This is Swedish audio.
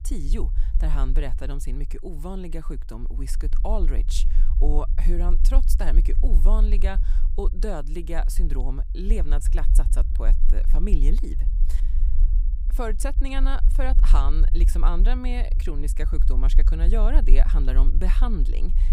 tio där han berättade om sin mycket ovanliga sjukdom, Whisket Aldrich och hur han trots det här mycket ovanliga och dödliga syndrom levnadsglatt satsat på ett familjeliv. Förutsättningarna för att han, liksom andra med kroniska sjukdomar ska kunna göra det, handlar om behandling.